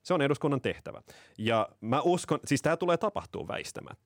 Se on eduskunnan tehtävä. Ja mä uskon, siis tämä tulee tapahtua